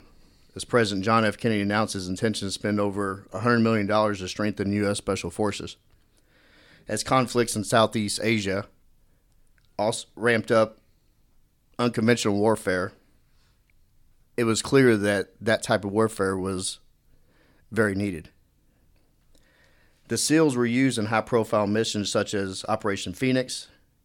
as President John F. Kennedy announced his intention to spend over $100 million to strengthen U.S. Special Forces. As conflicts in Southeast Asia ramped up unconventional warfare, it was clear that that type of warfare was very needed. The SEALs were used in high profile missions such as Operation Phoenix,